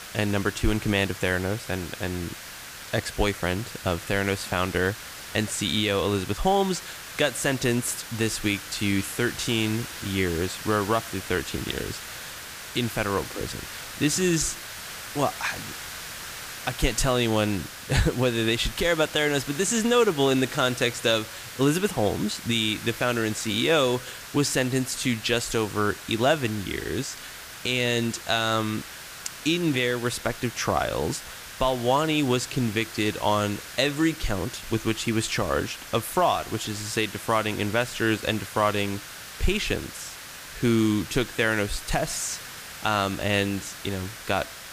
and number two in command of Theranos and, and ex boyfriend of Theranos founder, and ceo elizabeth holmes got sentenced this week to 13 years or roughly 13 years in federal prison this is well i mean i can't tell anyone whether they should care about theranos but this is notable in the context of elizabeth holmes the, the founder and ceo was sentenced to just over 11 years and um, in their respective trials Balwani was convicted on every count with which he was charged of fraud, which is to say, defrauding investors and defrauding patients who took Theranos tests um, and you know got